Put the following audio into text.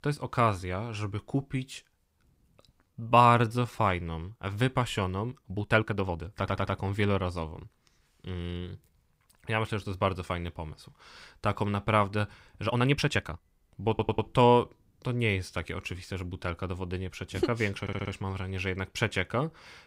to jest okazja, żeby kupić. Bardzo fajną, wypasioną butelkę do wody, taką wielorazową. Hmm. Ja myślę, że to jest bardzo fajny pomysł. Taką naprawdę, że ona nie przecieka. Bo to, to nie jest takie oczywiste, że butelka do wody nie przecieka. Większość mam wrażenie, że jednak przecieka,